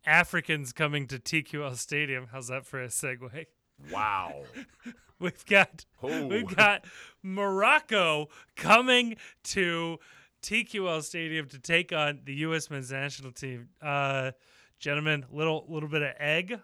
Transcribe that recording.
africans coming to tql stadium how's that for a segue? wow we've got oh. we've got morocco coming to tql stadium to take on the us men's national team uh gentlemen little little bit of egg